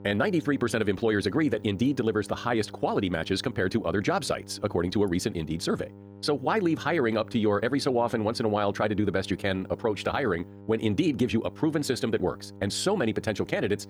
And 93% of employers agree that Indeed delivers the highest quality matches compared to other job sites, according to a recent Indeed survey. So, why leave hiring up to your every so often, once in a while, try to do the best you can approach to hiring when Indeed gives you a proven system that works and so many potential candidates,